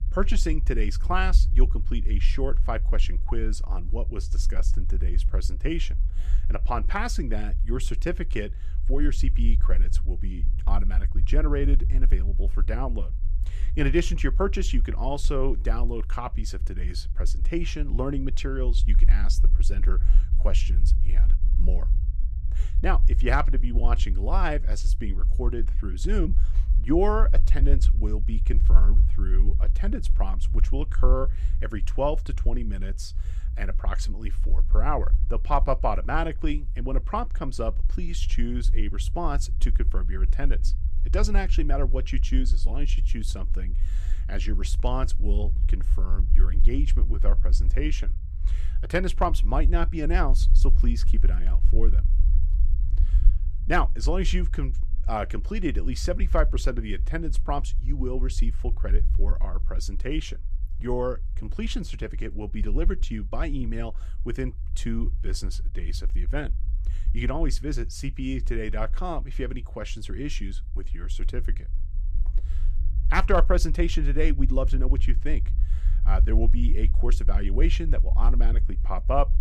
purchasing today's class, you'll complete a short five question quiz on what was discussed in today's presentation. And upon passing that, your certificate for your CPE credits will be automatically generated and available for download. In addition to your purchase, you can also download copies of today's presentation, learning materials, you can ask the presenter questions, and more. Now, if you happen to be watching live as it's being recorded through Zoom, your attendance will be confirmed through attendance prompts, which will occur every 12 to 20 minutes and approximately four per hour. They'll pop up automatically, and when a prompt comes up, please choose a response to confirm your attendance. It doesn't actually matter what you choose as long as you choose something, as your response will confirm your engagement with our presentation. Attendance prompts might not be announced, so please keep an eye out for them. Now, as long as you've com- uh, completed at least 75% of the attendance prompts, you will receive full credit for our presentation. Your completion certificate will be delivered to you by email within two business days of the event. You can always visit cpetoday.com if you have any questions or issues with your certificate. After our presentation today, we'd love to know what you think. Uh, there will be a course evaluation that will automatically pop up.